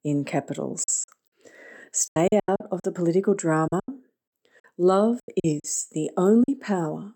in capitals. Stay out of the political drama. Love is the only power.